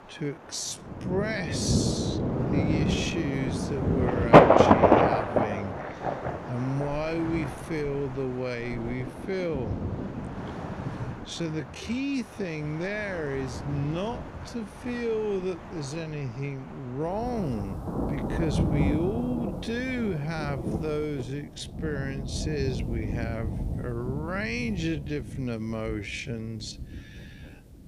to express the issues that we're actually having and why we feel the way we feel. So, the key thing there is not to feel that there's anything wrong because we all do have those experiences. We have a range of different emotions.